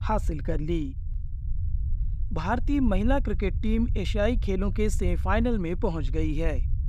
हासिल कर ली भारतीय महिला क्रिकेट टीम एशियाई खेलों के सेमीफाइनल में पहुंच गई है